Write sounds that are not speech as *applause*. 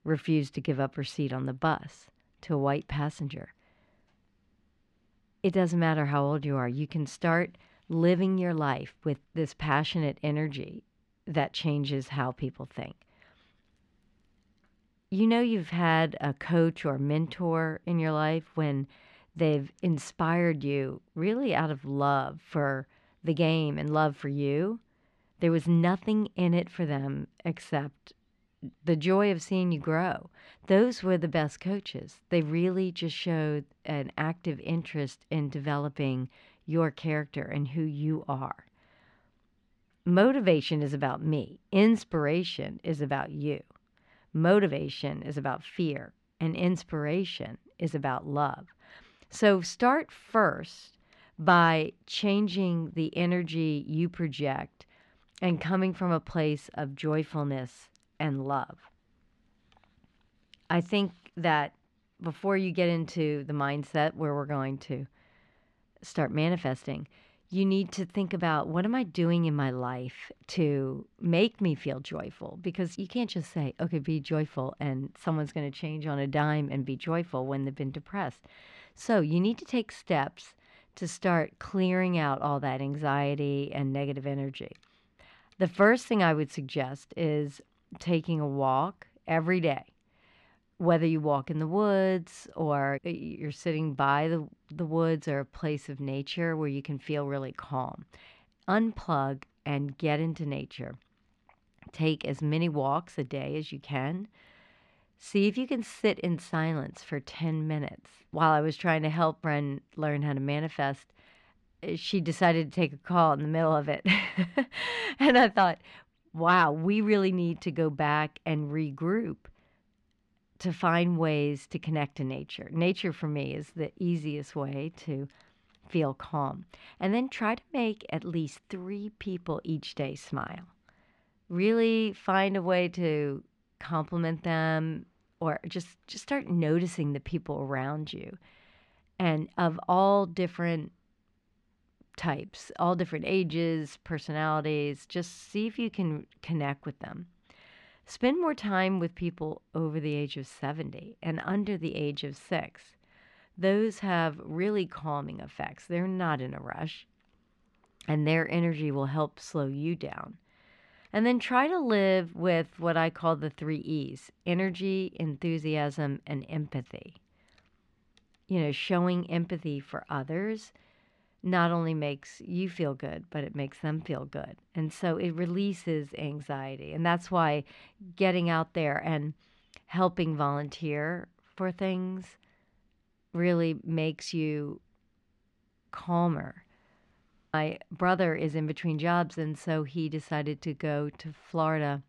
refused to give up her seat on the bus to a white passenger. It doesn't matter how old you are, you can start living your life with this passionate energy that changes how people think. You know, you've had a coach or mentor in your life when. They've inspired you really out of love for the game and love for you. There was nothing in it for them except the joy of seeing you grow. Those were the best coaches. They really just showed an active interest in developing your character and who you are. Motivation is about me, inspiration is about you. Motivation is about fear, and inspiration is about love. So, start first by changing the energy you project and coming from a place of joyfulness and love. I think that before you get into the mindset where we're going to start manifesting you need to think about what am i doing in my life to make me feel joyful because you can't just say okay be joyful and someone's going to change on a dime and be joyful when they've been depressed so you need to take steps to start clearing out all that anxiety and negative energy the first thing i would suggest is taking a walk every day whether you walk in the woods or you're sitting by the the woods or a place of nature where you can feel really calm unplug and get into nature take as many walks a day as you can see if you can sit in silence for ten minutes. while i was trying to help bren learn how to manifest she decided to take a call in the middle of it *laughs* and i thought wow we really need to go back and regroup. To find ways to connect to nature. Nature for me is the easiest way to feel calm. And then try to make at least three people each day smile. Really find a way to compliment them or just, just start noticing the people around you and of all different types, all different ages, personalities. Just see if you can connect with them. Spend more time with people over the age of 70 and under the age of six. Those have really calming effects. They're not in a rush, and their energy will help slow you down. And then try to live with what I call the three E's energy, enthusiasm, and empathy. You know, showing empathy for others not only makes you feel good but it makes them feel good and so it releases anxiety and that's why getting out there and helping volunteer for things really makes you calmer my brother is in between jobs and so he decided to go to Florida